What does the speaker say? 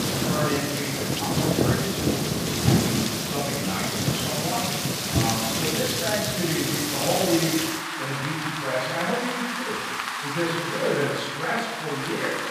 turn into either commentaries or I do something nice for someone. Um, so, this Thanksgiving week, the whole week, I'm gonna decompress and I hope you do too because it's really been a stressful year